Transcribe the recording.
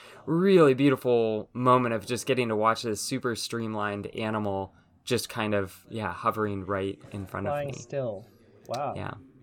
really beautiful moment of just getting to watch this super streamlined animal just kind of yeah hovering right in front flying of me still, wow, yeah.